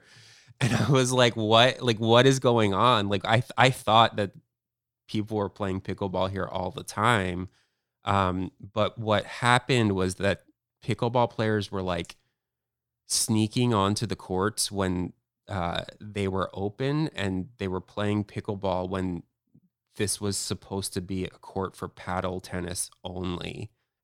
And I was like, "What? Like what is going on? Like I th- I thought that people were playing pickleball here all the time." Um, but what happened was that Pickleball players were like sneaking onto the courts when uh, they were open and they were playing pickleball when this was supposed to be a court for paddle tennis only.